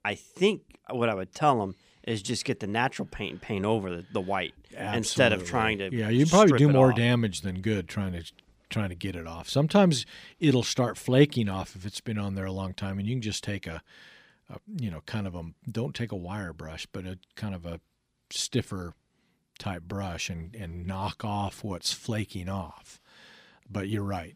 I think what I would tell him is just get the natural paint and paint over the, the white Absolutely. instead of trying to yeah you probably strip do more off. damage than good trying to trying to get it off sometimes it'll start flaking off if it's been on there a long time and you can just take a uh, you know, kind of a don't take a wire brush, but a kind of a stiffer type brush and, and knock off what's flaking off. But you're